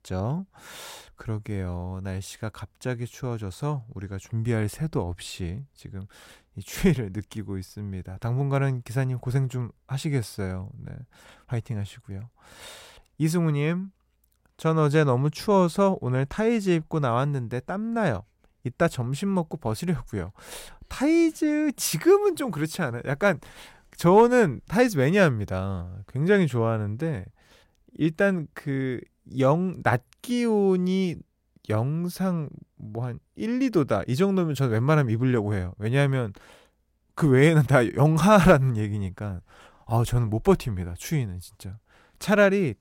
그러게요. 날씨가 갑자기 추워져서 우리가 준비할 새도 없이 지금 이 추위를 느끼고 있습니다. 당분간은 기사님 고생 좀 하시겠어요. 화이팅 네, 하시고요. 이승우님, 전 어제 너무 추워서 오늘 타이즈 입고 나왔는데 땀나요. 이따 점심 먹고 벗으려고요 타이즈, 지금은 좀 그렇지 않아요? 약간, 저는 타이즈 매니아입니다. 굉장히 좋아하는데, 일단 그, 영, 낮 기온이 영상, 뭐한 1, 2도다. 이 정도면 저는 웬만하면 입으려고 해요. 왜냐하면, 그 외에는 다 영하라는 얘기니까. 아 저는 못버팁니다 추위는 진짜. 차라리